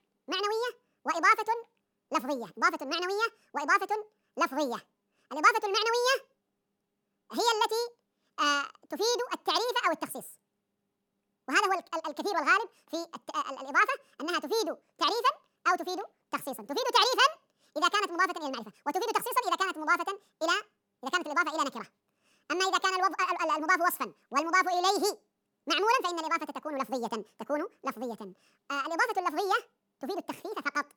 معنويه واضافه لفظيه اضافه معنويه واضافه لفظيه الاضافه المعنويه هي التي آه تفيد التعريف او التخصيص. وهذا هو الكثير والغالب في الاضافه انها تفيد تعريفا او تفيد تخصيصا. تفيد تعريفا اذا كانت مضافه الى المعرفه، وتفيد تخصيصا اذا كانت مضافه الى اذا كانت الاضافه الى نكره. اما اذا كان المضاف وصفا والمضاف اليه معمولا فإن الإضافة تكون لفظية تكون لفظية آه الإضافة اللفظية تفيد التخفيف فقط